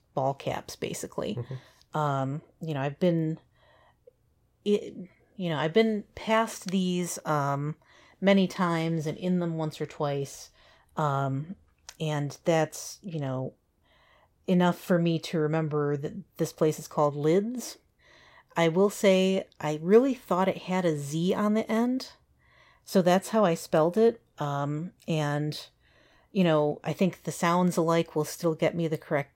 ball caps. Basically, mm-hmm. um, you know, I've been it, you know, I've been past these um, many times and in them once or twice, um, and that's you know enough for me to remember that this place is called Lids. I will say, I really thought it had a Z on the end. So that's how I spelled it. Um, and, you know, I think the sounds alike will still get me the